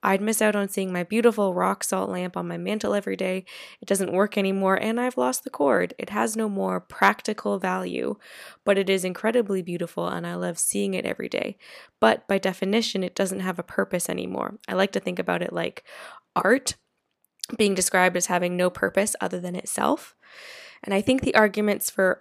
I'd miss out on seeing my beautiful rock salt lamp on my mantle every day. It doesn't work anymore, and I've lost the cord. It has no more practical value, but it is incredibly beautiful, and I love seeing it every day. But by definition, it doesn't have a purpose anymore. I like to think about it like art being described as having no purpose other than itself and i think the arguments for